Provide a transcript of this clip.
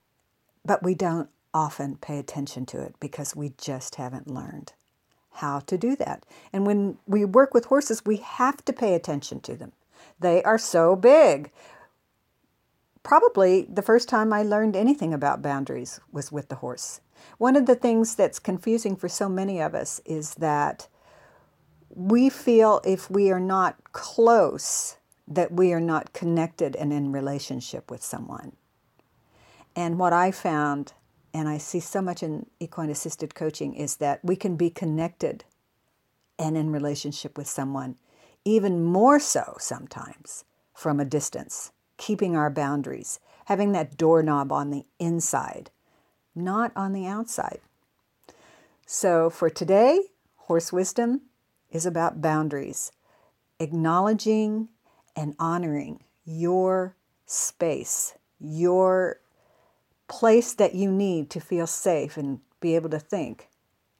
But we don't often pay attention to it because we just haven't learned how to do that. And when we work with horses, we have to pay attention to them. They are so big. Probably the first time I learned anything about boundaries was with the horse. One of the things that's confusing for so many of us is that we feel if we are not close, that we are not connected and in relationship with someone. And what I found, and I see so much in equine assisted coaching, is that we can be connected and in relationship with someone, even more so sometimes from a distance, keeping our boundaries, having that doorknob on the inside, not on the outside. So for today, Horse Wisdom is about boundaries, acknowledging and honoring your space, your. Place that you need to feel safe and be able to think,